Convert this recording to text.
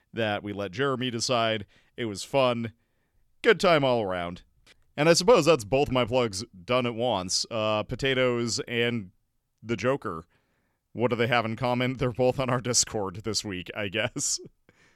that we let jeremy decide it was fun good time all around and i suppose that's both my plugs done at once uh, potatoes and the joker what do they have in common? They're both on our Discord this week, I guess.